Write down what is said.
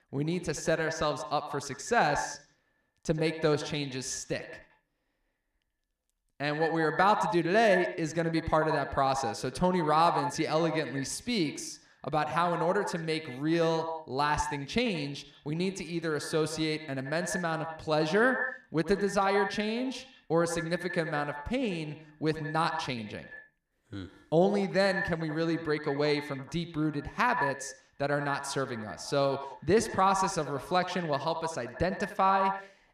we need to set ourselves up for success to make those changes stick. And what we are about to do today is gonna to be part of that process. So, Tony Robbins, he elegantly speaks about how, in order to make real Lasting change, we need to either associate an immense amount of pleasure with the desired change or a significant amount of pain with not changing. Mm. Only then can we really break away from deep rooted habits that are not serving us. So, this process of reflection will help us identify